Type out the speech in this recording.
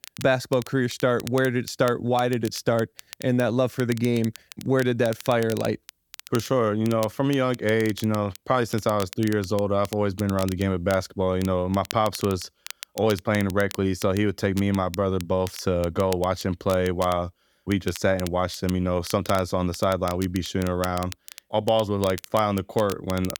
basketball career start? Where did it start? Why did it start? And that love for the game, where did that fire light? For sure, you know, from a young age, you know, probably since I was three years old, I've always been around the game of basketball. You know, my pops was always playing directly, so he would take me and my brother both to go watch him play while we just sat and watched him. You know, sometimes on the sideline, we'd be shooting around. Our balls would like fly on the court when